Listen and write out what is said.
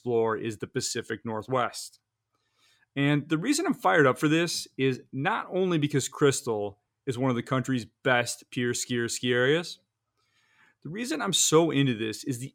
is the Pacific Northwest. And the reason I'm fired up for this is not only because Crystal is one of the country's best pure skier ski areas, the reason I'm so into this is the